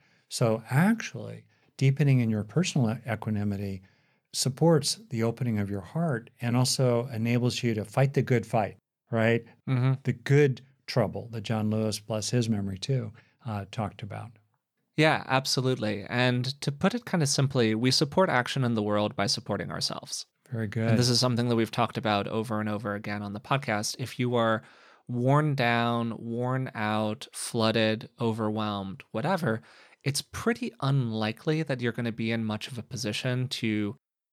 So actually, deepening in your personal equanimity supports the opening of your heart and also enables you to fight the good fight. Right, mm-hmm. the good trouble that John Lewis, bless his memory too, uh, talked about. Yeah, absolutely. And to put it kind of simply, we support action in the world by supporting ourselves very good and this is something that we've talked about over and over again on the podcast if you are worn down worn out flooded overwhelmed whatever it's pretty unlikely that you're going to be in much of a position to